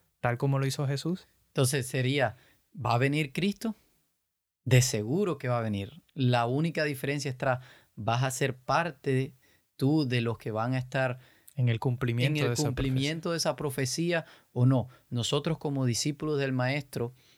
tal como lo hizo Jesús? Entonces sería, ¿va a venir Cristo? De seguro que va a venir. La única diferencia es, tra- vas a ser parte tú de los que van a estar en el cumplimiento, en el de, cumplimiento esa de esa profecía o no. Nosotros como discípulos del Maestro